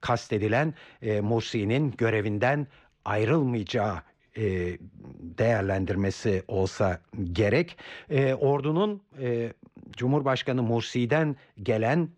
kastedilen e, Mursi'nin görevinden ayrılmayacağı e, değerlendirmesi olsa gerek. E, ordunun e, Cumhurbaşkanı Mursi'den gelen